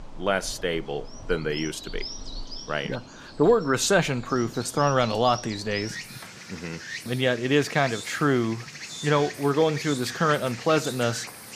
less stable than they used to be. Right? Yeah. The word recession proof is thrown around a lot these days. Mm-hmm and yet it is kind of true you know we're going through this current unpleasantness